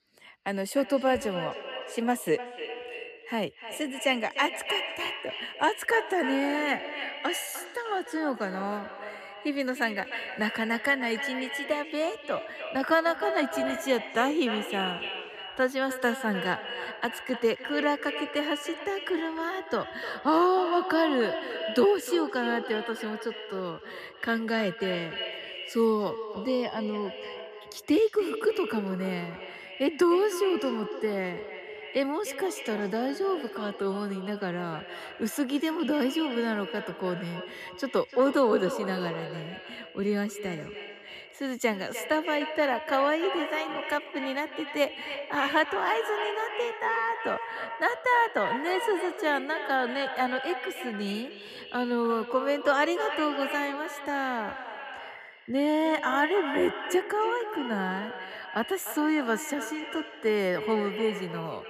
、あの、ショートバージョンをします。はい。鈴ちゃんが暑かったと。暑かったね。明日も暑いのかな日々のさんがなかなかな一日だべと。なかなかな一日やった日々さん。たじまスターさんが暑くてクーラーかけて走った車と。ああ、わかる。どうしようかなって私もちょっと考えて。そう。で、あの、着ていく服とかもね。え、どうしようと思って。え、もしかしたら大丈夫かと思うに、ながら、薄着でも大丈夫なのかと、こうね、ちょっとおどおどしながらね、降りましたよ。すずちゃんがスタバ行ったら、可愛いデザインのカップになってて、あーハート合図になってたと、なったと、ね、すずちゃん、なんかね、あの、X に、あのー、コメントありがとうございました。ねえ、あれめっちゃ可愛くない私そういえば写真撮って、ホームページの